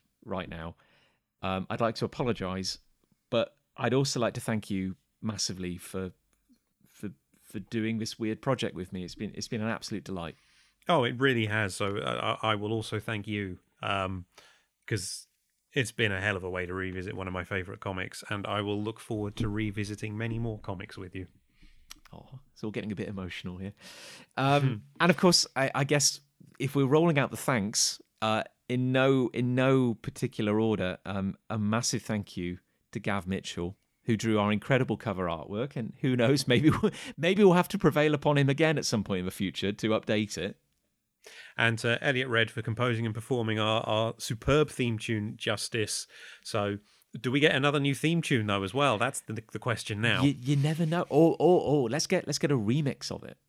right now um, i'd like to apologize but i'd also like to thank you massively for for for doing this weird project with me it's been it's been an absolute delight oh it really has so i i will also thank you um cuz it's been a hell of a way to revisit one of my favourite comics, and I will look forward to revisiting many more comics with you. Oh, it's all getting a bit emotional here. Um, and of course, I, I guess if we're rolling out the thanks, uh, in no in no particular order, um, a massive thank you to Gav Mitchell who drew our incredible cover artwork, and who knows, maybe we'll, maybe we'll have to prevail upon him again at some point in the future to update it. And to Elliot Red for composing and performing our, our superb theme tune, Justice. So, do we get another new theme tune though, as well? That's the, the question now. You, you never know. Oh, oh, oh, let's get let's get a remix of it.